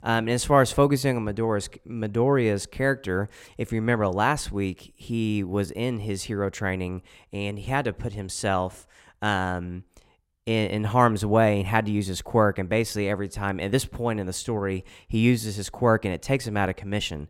Um, and as far as focusing on Midoriya's, Midoriya's character, if you remember last week, he was in his hero training and he had to put himself. Um, in, in harm's way, and had to use his quirk. And basically, every time at this point in the story, he uses his quirk, and it takes him out of commission